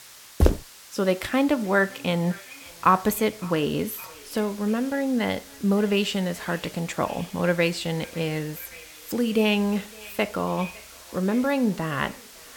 So they kind of work in opposite ways. So remembering that motivation is hard to control, motivation is fleeting, fickle. Remembering that